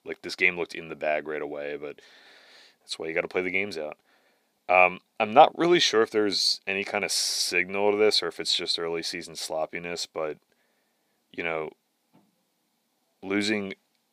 like this game looked in the bag right away but that's why you got to play the games out um I'm not really sure if there's any kind of signal to this or if it's just early season sloppiness but you know losing